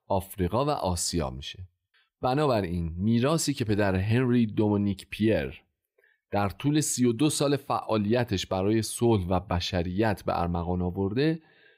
آفریقا و آسیا میشه بنابراین میراسی که پدر هنری دومونیک پیر در طول 32 سال فعالیتش برای صلح و بشریت به ارمغان آورده